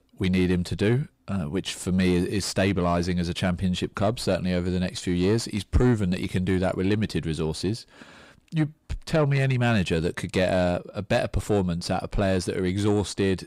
we need him to do, uh, which for me is stabilizing as a championship club. Certainly over the next few years, he's proven that he can do that with limited resources. You tell me any manager that could get a, a better performance out of players that are exhausted